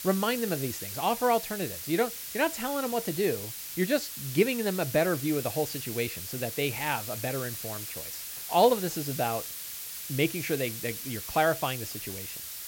Remind them of these things. Offer alternatives. You are not telling them what to do. You're just giving them a better view of the whole situation so that they have a better informed choice. All of this is about making sure they. they you're clarifying the situation.